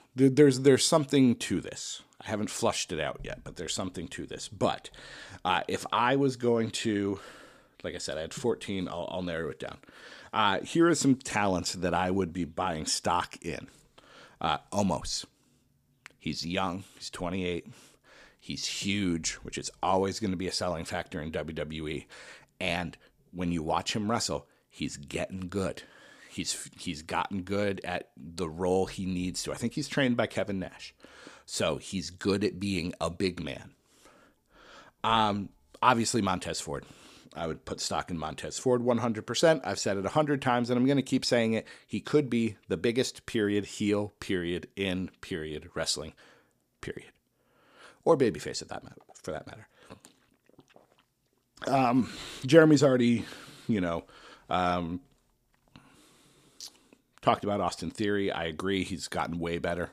there's there's something to this i haven't flushed it out yet but there's something to this but uh, if i was going to like i said i had 14 i'll, I'll narrow it down uh, here are some talents that i would be buying stock in uh, almost he's young he's 28 he's huge, which is always going to be a selling factor in wwe, and when you watch him wrestle, he's getting good. He's, he's gotten good at the role he needs to. i think he's trained by kevin nash. so he's good at being a big man. Um, obviously montez ford, i would put stock in montez ford 100%. i've said it 100 times, and i'm going to keep saying it. he could be the biggest period heel period in period wrestling period. Or babyface at that for that matter um, Jeremy's already you know um, talked about Austin theory I agree he's gotten way better